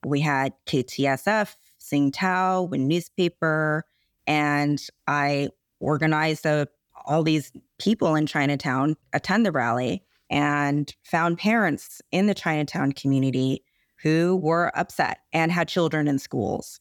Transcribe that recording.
We had KTSF, Sing Tao, Win Newspaper, and I organized a, all these people in Chinatown attend the rally and found parents in the Chinatown community who were upset and had children in schools